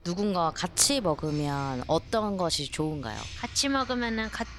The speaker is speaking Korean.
누군가 같이 먹으면 어떤 것이 좋은가요 같이 먹으면은